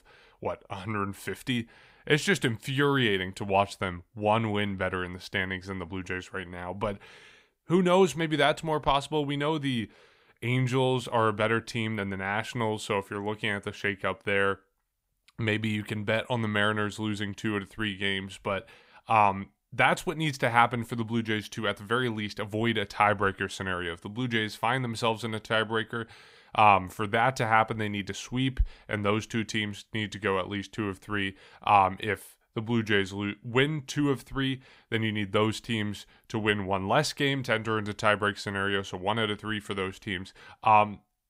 what one hundred and fifty. It's just infuriating to watch them one win better in the standings than the Blue Jays right now. But who knows? Maybe that's more possible. We know the Angels are a better team than the Nationals, so if you are looking at the shakeup there, maybe you can bet on the Mariners losing two or three games, but. Um that's what needs to happen for the Blue Jays to at the very least avoid a tiebreaker scenario. If the Blue Jays find themselves in a tiebreaker, um for that to happen they need to sweep and those two teams need to go at least 2 of 3. Um if the Blue Jays lo- win 2 of 3, then you need those teams to win one less game to enter into a tiebreak scenario, so 1 out of 3 for those teams. Um